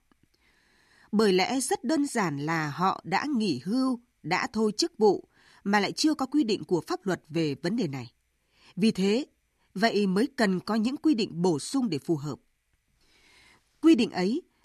bởi lẽ rất đơn giản là họ đã nghỉ hưu đã thôi chức vụ mà lại chưa có quy định của pháp luật về vấn đề này vì thế vậy mới cần có những quy định bổ sung để phù hợp quy định ấy